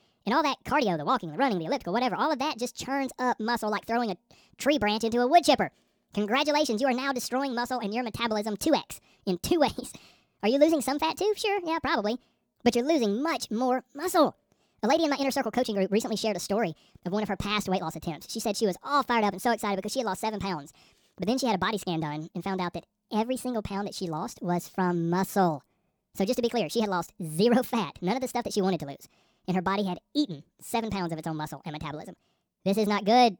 And all that cardio, the walking, the running, the elliptical, whatever, all of that just churns up muscle like throwing a tree branch into a wood chipper. Congratulations, you are now destroying muscle and your metabolism 2x in two ways. Are you losing some fat too? Sure, yeah, probably. But you're losing much more muscle. A lady in my inner circle coaching group recently shared a story of one of her past weight loss attempts. She said she was all fired up and so excited because she had lost seven pounds. But then she had a body scan done and found out that every single pound that she lost was from muscle. So, just to be clear, she had lost zero fat, none of the stuff that she wanted to lose, and her body had eaten seven pounds of its own muscle and metabolism. This is not good,